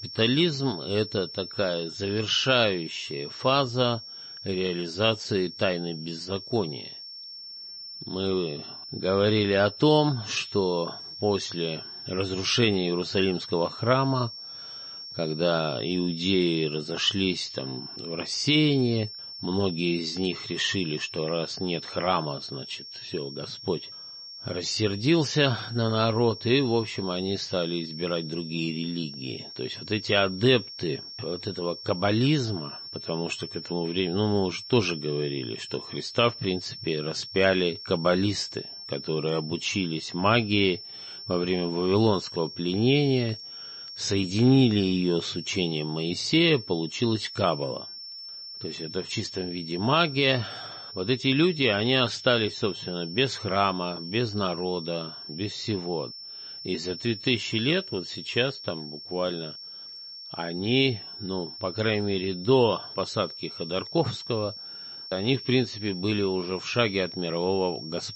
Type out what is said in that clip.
– это такая завершающая фаза реализации тайны беззакония. Мы говорили о том, что после разрушения Иерусалимского храма, когда иудеи разошлись там в рассеянии, Многие из них решили, что раз нет храма, значит, все, Господь рассердился на народ, и, в общем, они стали избирать другие религии. То есть вот эти адепты вот этого каббализма, потому что к этому времени, ну, мы уже тоже говорили, что Христа, в принципе, распяли каббалисты, которые обучились магии во время Вавилонского пленения, соединили ее с учением Моисея, получилась Каббала то есть это в чистом виде магия. Вот эти люди, они остались, собственно, без храма, без народа, без всего. И за 3000 лет, вот сейчас там буквально, они, ну, по крайней мере, до посадки Ходорковского, они, в принципе, были уже в шаге от мирового